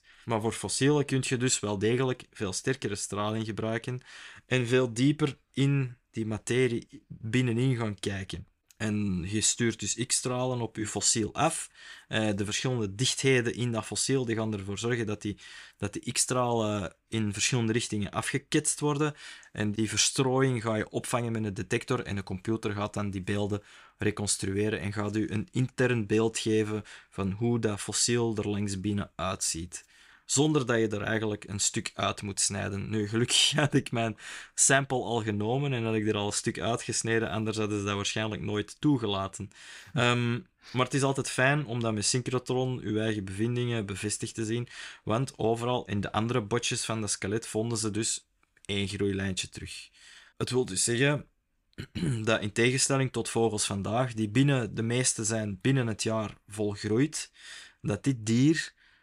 Maar voor fossielen kun je dus wel degelijk veel sterkere straling gebruiken en veel dieper in die materie binnenin gaan kijken. En je stuurt dus X-stralen op je fossiel af. Eh, de verschillende dichtheden in dat fossiel die gaan ervoor zorgen dat die, dat die X-stralen in verschillende richtingen afgeketst worden. En die verstrooiing ga je opvangen met een de detector en de computer gaat dan die beelden reconstrueren en gaat je een intern beeld geven van hoe dat fossiel er langs binnen uitziet. Zonder dat je er eigenlijk een stuk uit moet snijden. Nu, gelukkig had ik mijn sample al genomen en had ik er al een stuk uitgesneden, anders hadden ze dat waarschijnlijk nooit toegelaten. Um, maar het is altijd fijn om dan met synchrotron uw eigen bevindingen bevestigd te zien, want overal in de andere botjes van dat skelet vonden ze dus één groeilijntje terug. Het wil dus zeggen dat in tegenstelling tot vogels vandaag, die binnen de meeste zijn binnen het jaar volgroeid, dat dit dier.